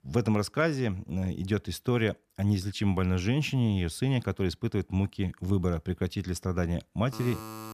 в этом рассказе идет история о неизлечимой больной женщине и ее сыне, который испытывает муки выбора, прекратить ли страдания матери,